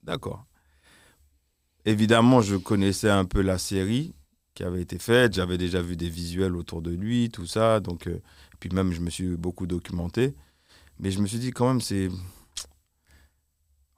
D'accord. Évidemment, je connaissais un peu la série qui avait été faite. J'avais déjà vu des visuels autour de lui, tout ça. Donc, euh, puis même je me suis beaucoup documenté mais je me suis dit quand même c'est